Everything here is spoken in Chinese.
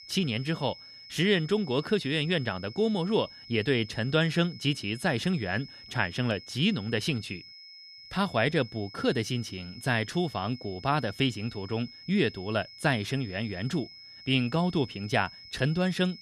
七年之后，时任中国科学院院长的郭沫若也对陈端生及其《再生缘》产生了极浓的兴趣。他怀着补课的心情，在出访古巴的飞行途中阅读了《再生缘》原著，并高度评价陈端生